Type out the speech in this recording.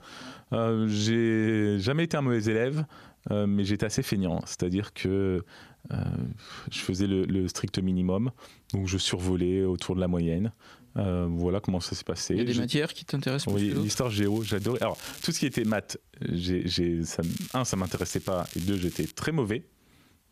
j'ai jamais été un mauvais élève, euh, mais j'étais assez feignant. C'est-à-dire que euh, je faisais le, le strict minimum. Donc, je survolais autour de la moyenne. Euh, voilà comment ça s'est passé. Il y a des Je... matières qui t'intéressent plus Oui, l'histoire géo, j'adorais. Alors, tout ce qui était maths, j'ai, j'ai, ça... un, ça m'intéressait pas, et deux, j'étais très mauvais.